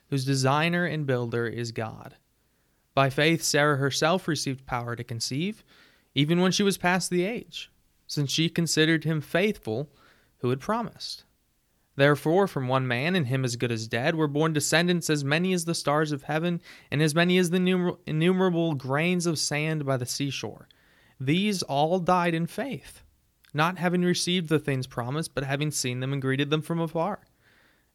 whose designer and builder is God. By faith, Sarah herself received power to conceive, even when she was past the age, since she considered him faithful who had promised. Therefore, from one man, and him as good as dead, were born descendants as many as the stars of heaven, and as many as the innumerable grains of sand by the seashore. These all died in faith, not having received the things promised, but having seen them and greeted them from afar,